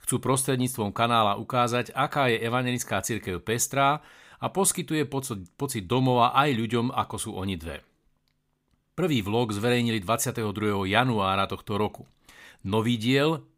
chcú prostredníctvom kanála ukázať, aká je evanielická církev pestrá a poskytuje pocit domova aj ľuďom, ako sú oni dve. Prvý vlog zverejnili 22. januára tohto roku. Nový diel